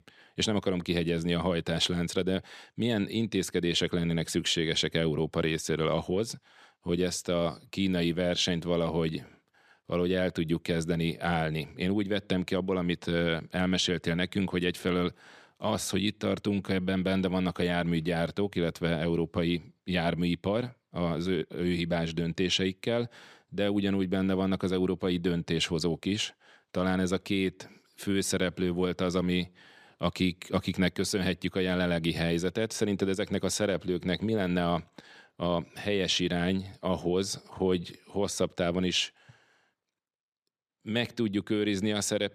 és nem akarom kihegyezni a hajtásláncra, de milyen intézkedések lennének szükségesek Európa részéről ahhoz, hogy ezt a kínai versenyt valahogy valahogy el tudjuk kezdeni állni. Én úgy vettem ki abból, amit elmeséltél nekünk, hogy egyfelől az, hogy itt tartunk, ebben de vannak a járműgyártók, illetve európai járműipar, az ő, ő hibás döntéseikkel, de ugyanúgy benne vannak az európai döntéshozók is. Talán ez a két főszereplő volt az, ami akik, akiknek köszönhetjük a jelenlegi helyzetet. Szerinted ezeknek a szereplőknek mi lenne a, a helyes irány ahhoz, hogy hosszabb távon is meg tudjuk őrizni a